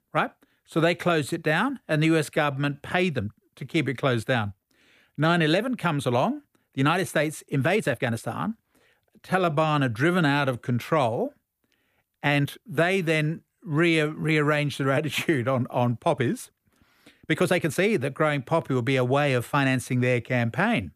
right so they closed it down and the us government paid them to keep it closed down 9-11 comes along the united states invades afghanistan the taliban are driven out of control and they then re- rearrange their attitude on, on poppies because they can see that growing poppy will be a way of financing their campaign.